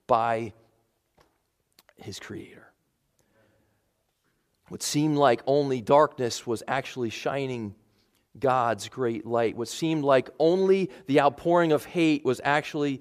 by his creator. What seemed like only darkness was actually shining. God's great light. What seemed like only the outpouring of hate was actually